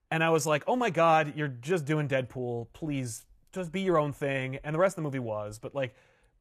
and I was like, "Oh my God, you're just doing Deadpool. Please, just be your own thing." And the rest of the movie was, but like